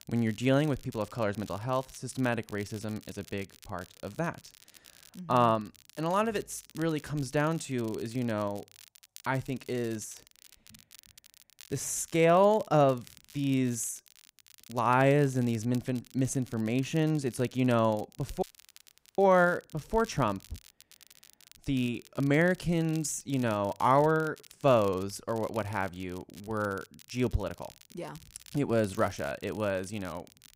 when you're dealing with people of color's mental health, systematic racism is a big part of that. Mm-hmm. Um, and a lot of it really comes down to, as you know, I think is the scale of these. Lies and these minfin- misinformation,s it's like you know before before Trump, the Americans, you know, our foes or what have you were geopolitical. Yeah, it was Russia. It was you know,